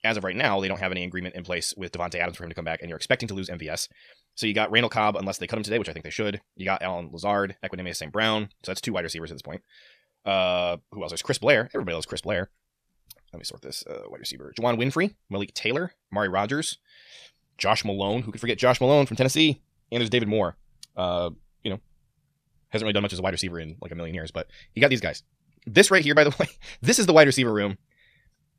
as of right now they don't have any agreement in place with devonte adams for him to come back and you're expecting to lose mvs so you got randall cobb unless they cut him today which i think they should you got alan lazard Equinemius saint brown so that's two wide receivers at this point uh who else is chris blair everybody loves chris blair let me sort this uh, wide receiver. Juwan Winfrey, Malik Taylor, Mari Rogers, Josh Malone. Who could forget Josh Malone from Tennessee? And there's David Moore. Uh, you know, hasn't really done much as a wide receiver in like a million years, but you got these guys. This right here, by the way, this is the wide receiver room.